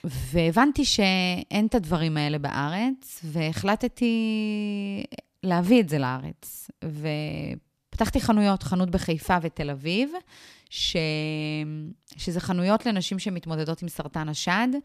והבנתי שאין את הדברים האלה בארץ, והחלטתי להביא את זה לארץ. ופתחתי חנויות, חנות בחיפה ותל אביב, ש... שזה חנויות לנשים שמתמודדות עם סרטן השד,